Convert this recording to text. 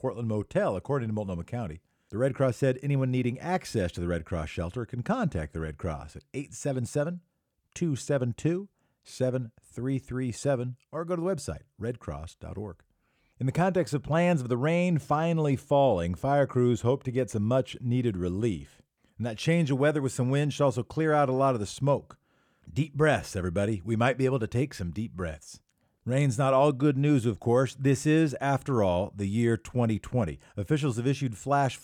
motel, according to Multnomah County. The Red Cross said anyone needing access to the Red Cross shelter can contact the Red Cross at 877-272-7337 or go to the website redcross.org. In the context of plans of the rain finally falling, fire crews hope to get some much-needed relief, and that change of weather with some wind should also clear out a lot of the smoke. Deep breaths, everybody. We might be able to take some deep breaths. Rain's not all good news, of course. This is, after all, the year 2020. Officials have issued flash